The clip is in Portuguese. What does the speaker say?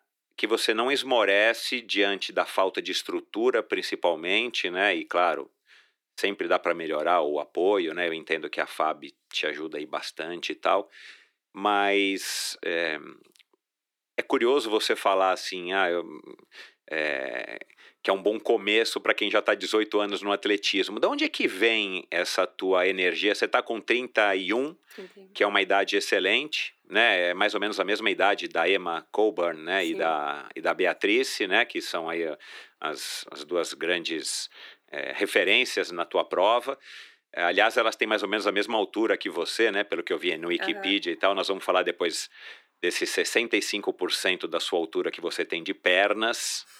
que você não esmorece diante da falta de estrutura, principalmente, né? E, claro, sempre dá para melhorar o apoio, né? Eu entendo que a FAB te ajuda aí bastante e tal. Mas é, é curioso você falar assim, ah, eu, é, que é um bom começo para quem já está 18 anos no atletismo. De onde é que vem essa tua energia? Você está com 31, sim, sim. que é uma sim. idade excelente, né? É mais ou menos a mesma idade da Emma Coburn né? e, da, e da Beatrice, né? Que são aí as, as duas grandes é, referências na tua prova, Aliás, elas têm mais ou menos a mesma altura que você, né, pelo que eu vi no Wikipedia uhum. e tal. Nós vamos falar depois desse 65% da sua altura que você tem de pernas.